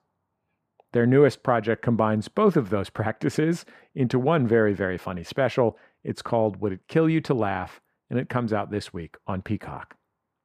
Their newest project combines both of those practices into one very, very funny special. It's called Would It Kill You to Laugh? And it comes out this week on Peacock.